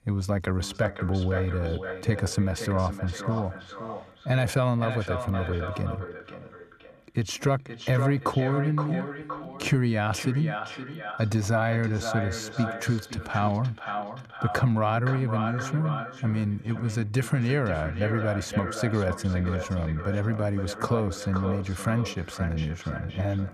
It was like a respectable way to take a semester off from school, and I fell in love with it from the very beginning. It struck every chord in me, curiosity, a desire to sort of speak truth to power, the camaraderie of a newsroom. I mean, it was a different era. Everybody smoked cigarettes in the newsroom, but everybody was close and you made your friendships in the newsroom. And